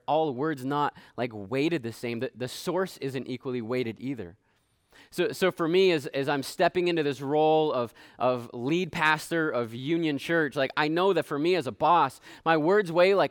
all words not like weighted the same, the, the source isn't equally weighted either so so for me, as, as i 'm stepping into this role of, of lead pastor of union church, like I know that for me as a boss, my words weigh